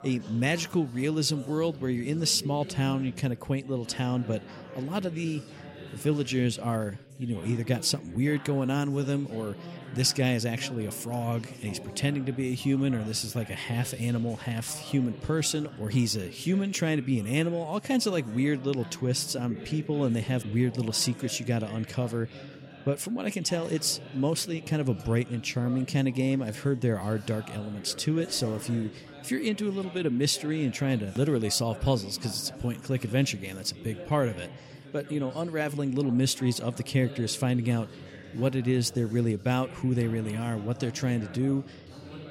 a magical realism world where you're in this small town you kind of quaint little town but a lot of the villagers are you know either got something weird going on with them or this guy is actually a frog and he's pretending to be a human or this is like a half animal half human person or he's a human trying to be an animal all kinds of like weird little twists on people and they have weird little secrets you got to uncover But from what I can tell, it's mostly kind of a bright and charming kind of game. I've heard there are dark elements to it. So if you, if you're into a little bit of mystery and trying to literally solve puzzles, because it's a point and click adventure game, that's a big part of it. But, you know, unraveling little mysteries of the characters, finding out what it is they're really about, who they really are, what they're trying to do,